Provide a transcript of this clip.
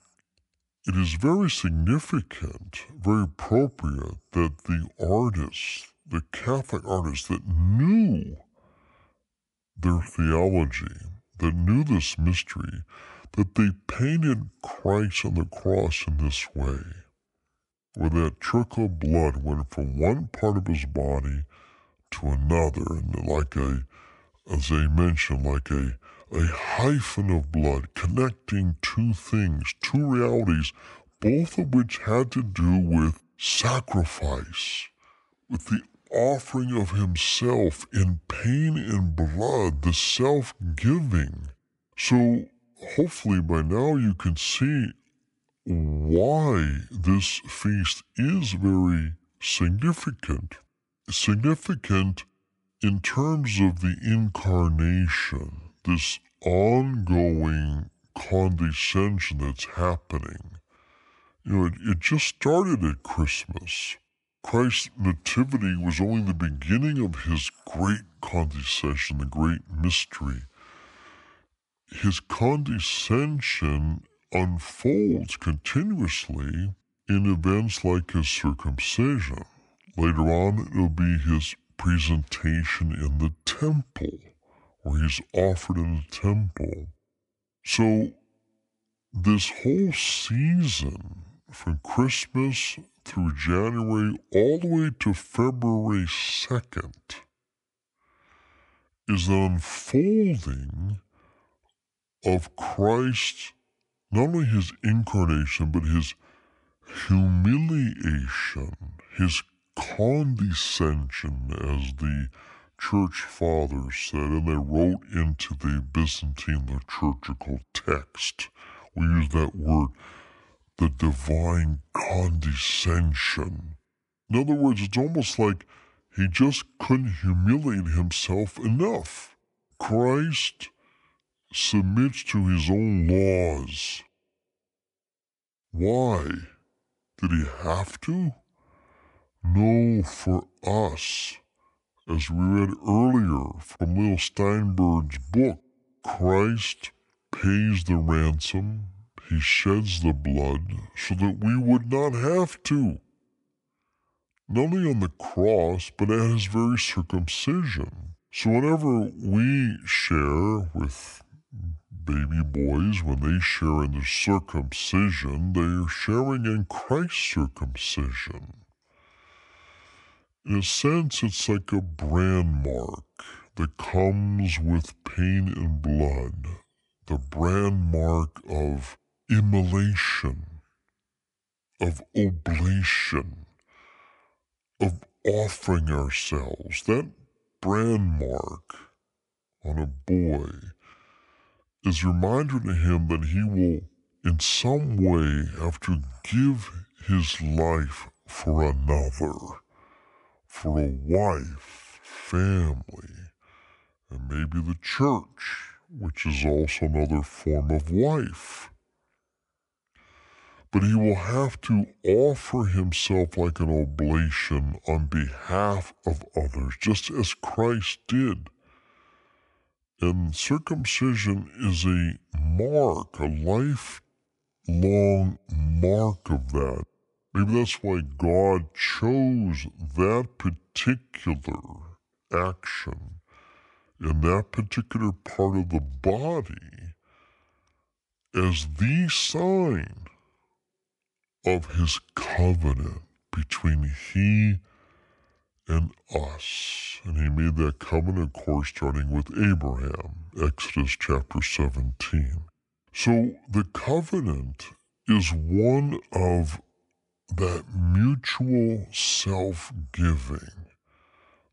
it is very significant, very appropriate that the artists, the Catholic artists that knew their theology that knew this mystery that they painted christ on the cross in this way where that trickle of blood went from one part of his body to another and like a as they mentioned like a, a hyphen of blood connecting two things two realities both of which had to do with sacrifice with the offering of himself in pain and blood the self-giving so hopefully by now you can see why this feast is very significant significant in terms of the incarnation this ongoing condescension that's happening you know it just started at christmas christ's nativity was only the beginning of his great condescension the great mystery his condescension unfolds continuously in events like his circumcision later on it'll be his presentation in the temple where he's offered in the temple so this whole season from christmas through january all the way to february 2nd is an unfolding of Christ, not only his incarnation, but his humiliation, his condescension, as the church fathers said, and they wrote into the Byzantine liturgical text. We use that word, the divine condescension. In other words, it's almost like he just couldn't humiliate himself enough. Christ submits to his own laws. Why? Did he have to? No, for us as we read earlier from lil steinberg's book christ pays the ransom he sheds the blood so that we would not have to not only on the cross but at his very circumcision so whenever we share with baby boys when they share in their circumcision they are sharing in christ's circumcision in a sense it's like a brand mark that comes with pain and blood the brand mark of immolation of oblation of offering ourselves that brand mark on a boy is a reminder to him that he will in some way have to give his life for another for a wife family and maybe the church which is also another form of wife but he will have to offer himself like an oblation on behalf of others just as christ did and circumcision is a mark a lifelong mark of that Maybe that's why God chose that particular action in that particular part of the body as the sign of his covenant between he and us. And he made that covenant, of course, starting with Abraham, Exodus chapter 17. So the covenant is one of that mutual self giving,